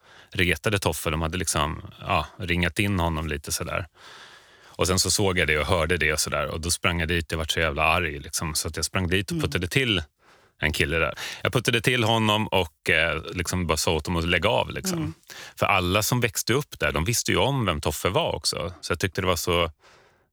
retade Toffe. De hade liksom, ja, ringat in honom lite sådär. Och sen så såg jag det och hörde det och så där. Och då sprang jag dit och var så jävla arg. Liksom, så att jag sprang dit och puttade mm. till en kille där. Jag puttade till honom och eh, liksom bara sa åt honom att lägga av. Liksom. Mm. För alla som växte upp där, de visste ju om vem Toffe var. också Så jag tyckte det var så